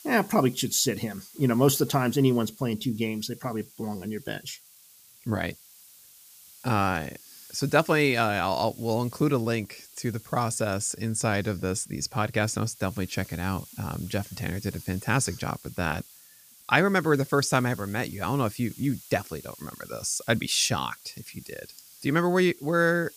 Yeah, probably should sit him. You know, most of the times, anyone's playing two games, they probably belong on your bench. Right. Uh. So definitely, uh, I'll, I'll, we'll include a link to the process inside of this these podcast notes, definitely check it out. Um, Jeff and Tanner did a fantastic job with that. I remember the first time I ever met you. I don't know if you you definitely don't remember this. I'd be shocked if you did. Do you remember where you, where